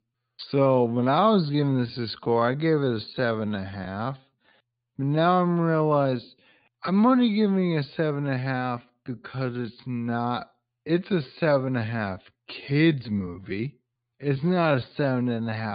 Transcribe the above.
so when i was giving this a score i gave it a seven and a half but now i'm realized i'm only giving it a seven and a half because it's not it's a seven and a half kids movie. It's not a seven and a